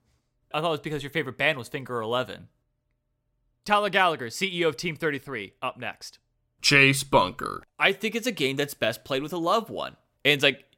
I thought it was because your favorite band was Finger 11. Tyler Gallagher, CEO of Team 33, up next. Chase Bunker. I think it's a game that's best played with a loved one. And it's like,